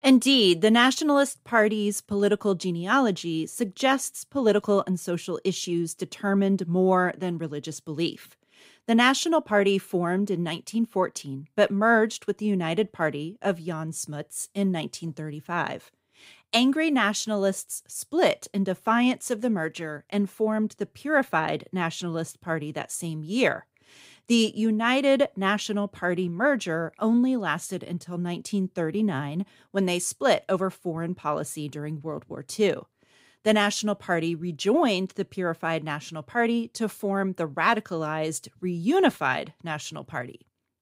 Indeed, the Nationalist Party's political genealogy suggests political and social issues determined more than religious belief. The National Party formed in 1914, but merged with the United Party of Jan Smuts in 1935. Angry nationalists split in defiance of the merger and formed the Purified Nationalist Party that same year. The United National Party merger only lasted until 1939 when they split over foreign policy during World War II. The National Party rejoined the Purified National Party to form the radicalized Reunified National Party.